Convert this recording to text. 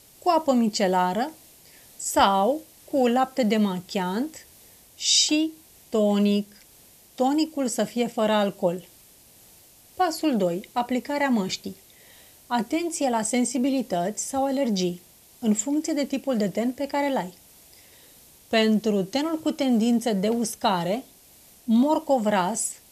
cu apă micelară sau cu lapte de machiant și tonic. Tonicul să fie fără alcool. Pasul 2. Aplicarea măștii. Atenție la sensibilități sau alergii, în funcție de tipul de ten pe care îl ai. Pentru tenul cu tendință de uscare, morcovras